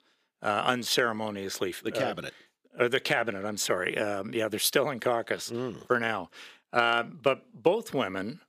uh, unceremoniously for the cabinet. Uh, or the cabinet, i'm sorry. Um, yeah, they're still in caucus mm. for now. Uh, but both women,